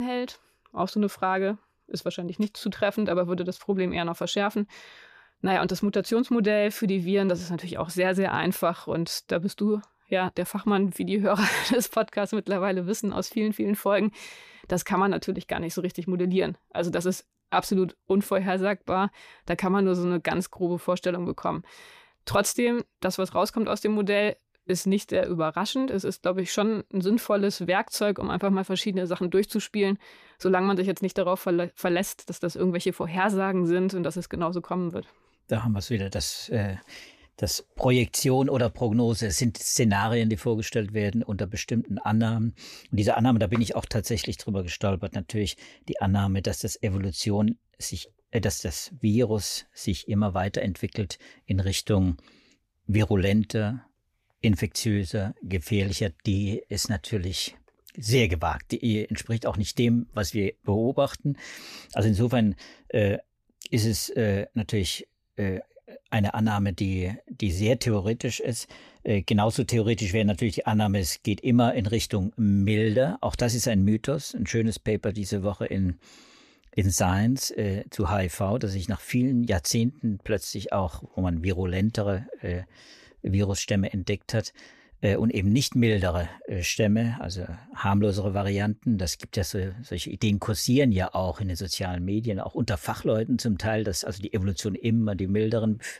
Auch so eine Frage, ist wahrscheinlich nicht zutreffend, aber würde das Problem eher noch verschärfen. Naja, und das Mutationsmodell für die Viren, das ist natürlich auch sehr, sehr einfach und da bist du. Ja, der Fachmann, wie die Hörer des Podcasts mittlerweile wissen aus vielen, vielen Folgen, das kann man natürlich gar nicht so richtig modellieren. Also das ist absolut unvorhersagbar. Da kann man nur so eine ganz grobe Vorstellung bekommen. Trotzdem, das, was rauskommt aus dem Modell, ist nicht sehr überraschend. Es ist, glaube ich, schon ein sinnvolles Werkzeug, um einfach mal verschiedene Sachen durchzuspielen, solange man sich jetzt nicht darauf verl- verlässt, dass das irgendwelche Vorhersagen sind und dass es genauso kommen wird. Da haben wir es wieder. Das, äh Das Projektion oder Prognose sind Szenarien, die vorgestellt werden unter bestimmten Annahmen. Und diese Annahme, da bin ich auch tatsächlich drüber gestolpert. Natürlich die Annahme, dass das Evolution sich, dass das Virus sich immer weiterentwickelt in Richtung virulenter, infektiöser, gefährlicher. Die ist natürlich sehr gewagt. Die entspricht auch nicht dem, was wir beobachten. Also insofern äh, ist es äh, natürlich eine Annahme, die die sehr theoretisch ist. Äh, genauso theoretisch wäre natürlich die Annahme, es geht immer in Richtung milder. Auch das ist ein Mythos. Ein schönes Paper diese Woche in in Science äh, zu HIV, dass sich nach vielen Jahrzehnten plötzlich auch wo man virulentere äh, Virusstämme entdeckt hat und eben nicht mildere Stämme, also harmlosere Varianten. Das gibt ja so, solche Ideen, kursieren ja auch in den sozialen Medien, auch unter Fachleuten zum Teil, dass also die Evolution immer die milderen.